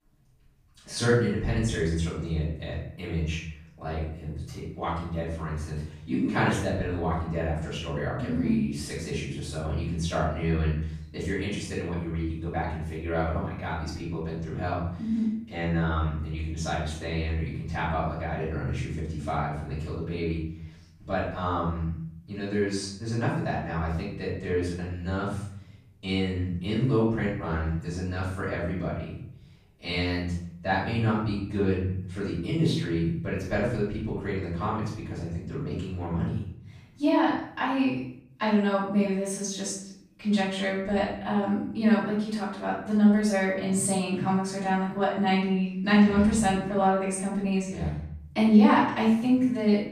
certain independent series, and certainly at at Image, like you know, t- Walking Dead, for instance, you can kind of step into the Walking Dead after a story arc mm-hmm. every six issues or so, and you can start new. And if you're interested in what you read, you can go back and figure out, oh my god, these people have been through hell, mm-hmm. and um, and you can decide to stay in or you can tap out like I did around issue 55 when they killed a baby but um, you know there's there's enough of that now i think that there's enough in in low print run there's enough for everybody and that may not be good for the industry but it's better for the people creating the comics because i think they're making more money yeah i i don't know maybe this is just conjecture but um, you know like you talked about the numbers are insane comics are down like what 90 91% yeah. for a lot of these companies yeah and yeah i think that